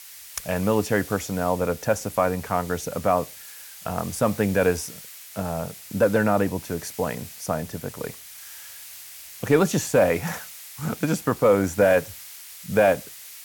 and military personnel that have testified in congress about um, something that is uh, that they're not able to explain scientifically okay let's just say let's just propose that that